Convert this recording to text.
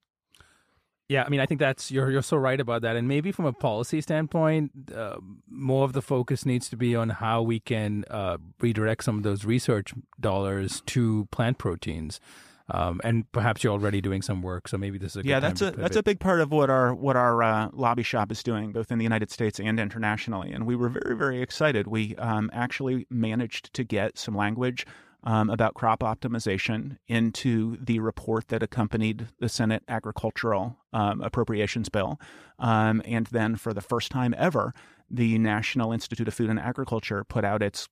Yeah, I mean I think that's you're you're so right about that and maybe from a policy standpoint uh, more of the focus needs to be on how we can uh redirect some of those research dollars to plant proteins. Um and perhaps you're already doing some work, so maybe this is a good idea. Yeah, time that's a that's a big part of what our what our uh, lobby shop is doing, both in the United States and internationally. And we were very, very excited. We um, actually managed to get some language. Um, about crop optimization into the report that accompanied the Senate Agricultural um, Appropriations Bill. Um, and then, for the first time ever, the National Institute of Food and Agriculture put out its